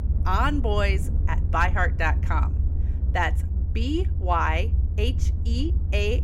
ONBOYS at BuyHeart.com. That's